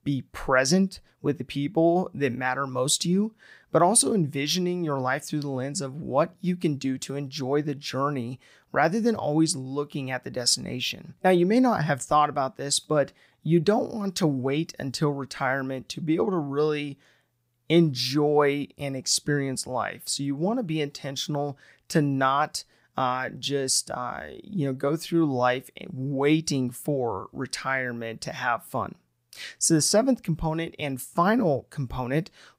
Be present with the people that matter most to you, but also envisioning your life through the lens of what you can do to enjoy the journey rather than always looking at the destination. Now, you may not have thought about this, but you don't want to wait until retirement to be able to really enjoy and experience life. So, you want to be intentional to not uh, just uh, you know go through life waiting for retirement to have fun. So the seventh component and final component